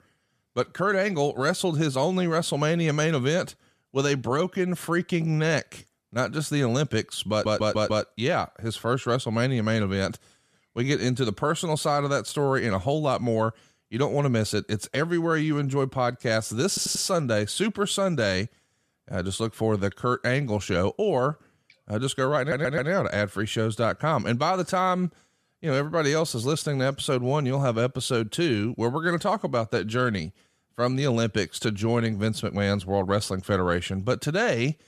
but kurt angle wrestled his only wrestlemania main event with a broken freaking neck not just the olympics but yeah his first wrestlemania main event we get into the personal side of that story and a whole lot more you don't want to miss it it's everywhere you enjoy podcasts this sunday super sunday uh, just look for the kurt angle show or uh, just go right now to adfreeshows.com and by the time you know everybody else is listening to episode 1 you'll have episode 2 where we're going to talk about that journey from the Olympics to joining Vince McMahon's World Wrestling Federation. But today